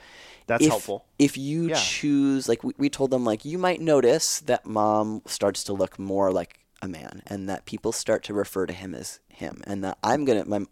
That's if, helpful. If you yeah. choose like we we told them like you might notice that mom starts to look more like a man and that people start to refer to him as him and that I'm going to my